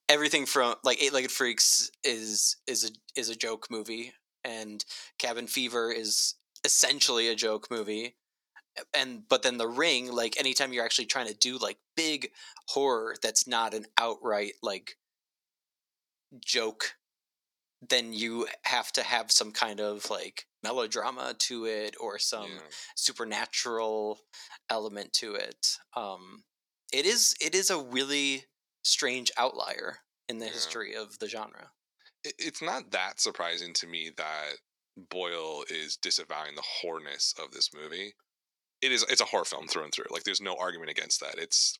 everything from like Eight Legged Freaks is is a is a joke movie, and Cabin Fever is. Essentially a joke movie. And, but then The Ring, like anytime you're actually trying to do like big horror that's not an outright like joke, then you have to have some kind of like melodrama to it or some yeah. supernatural element to it. Um, it is, it is a really strange outlier in the yeah. history of the genre. It's not that surprising to me that. Boyle is disavowing the whareness of this movie. It is it's a horror film thrown through. Like there's no argument against that. It's